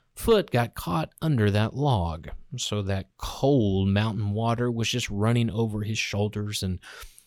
foot got caught under that log. So that cold mountain water was just running over his shoulders and